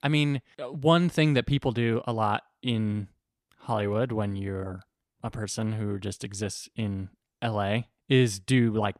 I mean, one thing that people do a lot in Hollywood when you're a person who just exists in LA is do